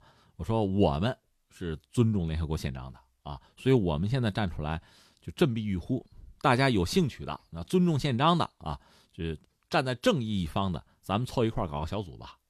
，我说我们是尊重联合国宪章的啊，所以我们现在站出来就振臂欲呼，大家有兴趣的啊，尊重宪章的啊，就是站在正义一方的，咱们凑一块儿搞个小组吧